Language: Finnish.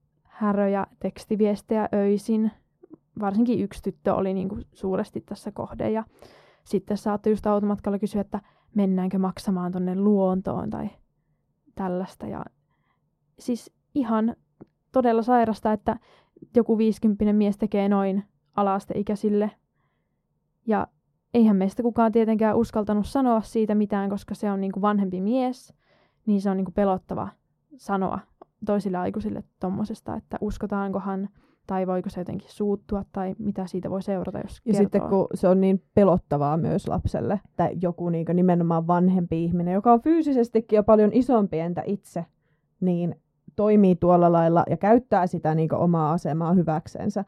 häröjä, tekstiviestejä öisin. Varsinkin yksi tyttö oli niinku suuresti tässä kohde. ja Sitten saattoi just automatkalla kysyä, että mennäänkö maksamaan tuonne luontoon tai. Tällaista. Ja siis ihan todella sairasta, että joku viisikymppinen mies tekee noin alaste ikäisille. Ja eihän meistä kukaan tietenkään uskaltanut sanoa siitä mitään, koska se on niinku vanhempi mies, niin se on niinku pelottava sanoa toisille aikuisille tommosesta, että uskotaankohan tai voiko se jotenkin suuttua tai mitä siitä voi seurata, jos Ja kertoo. sitten kun se on niin pelottavaa myös lapselle, että joku nimenomaan vanhempi ihminen, joka on fyysisestikin jo paljon isompi entä itse, niin toimii tuolla lailla ja käyttää sitä omaa asemaa hyväksensä.